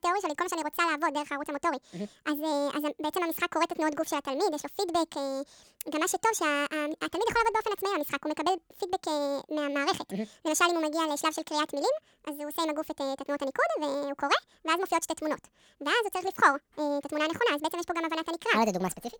שלי, את כל מה שאני רוצה לעבוד דרך הערוץ המוטורי. Mm-hmm. אז, אז בעצם המשחק קורא את התנועות גוף של התלמיד, יש לו פידבק. גם מה שטוב שהתלמיד שה, יכול לעבוד באופן עצמאי על המשחק, הוא מקבל פידבק uh, מהמערכת. Mm-hmm. למשל, אם הוא מגיע לשלב של קריאת מילים, אז הוא עושה עם הגוף את, uh, את התנועות הניקוד, והוא קורא, ואז מופיעות שתי תמונות. ואז הוא צריך לבחור uh, את התמונה הנכונה, אז בעצם יש פה גם הבנת הנקרא. נא לזה דוגמה ספציפית.